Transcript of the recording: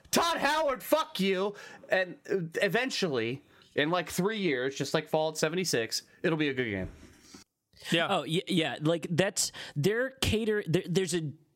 Todd Howard, fuck you. And eventually, in like three years, just like Fallout 76, it'll be a good game. Yeah. Oh, y- yeah. Like, that's their cater. They're- there's a